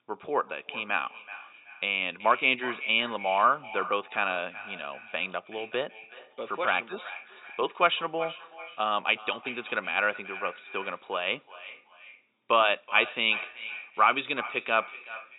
report that came out. And Mark Andrews and Lamar, they're both kind of, you know, banged up a little bit both for practice. Both questionable. Um, I don't think that's going to matter. I think they're both still going to play. But I think Robbie's going to pick up